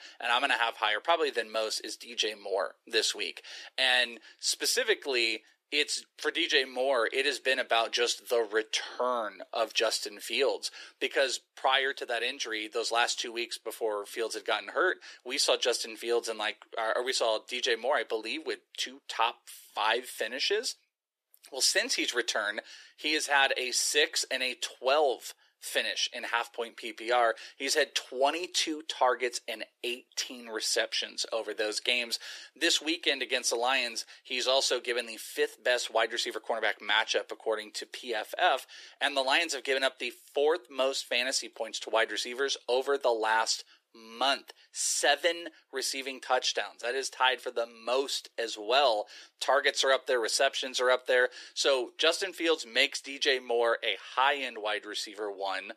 And I'm going to have higher probably than most is DJ Moore this week. And specifically, it's for dj moore it has been about just the return of justin fields because prior to that injury those last two weeks before fields had gotten hurt we saw justin fields and like or we saw dj moore i believe with two top five finishes well since he's returned, he has had a six and a 12 Finish in half point PPR. He's had 22 targets and 18 receptions over those games. This weekend against the Lions, he's also given the fifth best wide receiver cornerback matchup according to PFF. And the Lions have given up the fourth most fantasy points to wide receivers over the last. Month, seven receiving touchdowns. That is tied for the most as well. Targets are up there, receptions are up there. So Justin Fields makes DJ Moore a high end wide receiver. One,